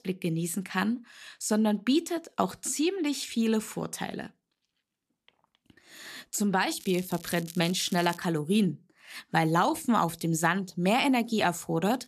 genießen kann, sondern bietet auch ziemlich viele Vorteile. Zum Beispiel verbrennt Mensch schneller Kalorien, weil Laufen auf dem Sand mehr Energie erfordert